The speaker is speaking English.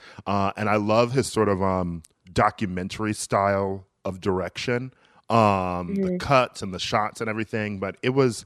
Uh, and I love his sort of um, documentary style of direction, um, mm-hmm. the cuts and the shots and everything. But it was